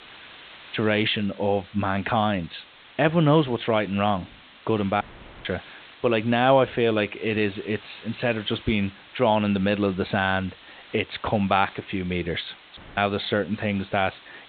Duration of mankind. Everyone knows what's right and wrong, good and bad, But like now, I feel like it is—it's instead of just being drawn in the middle of the sand, it's come back a few meters. now there's certain things that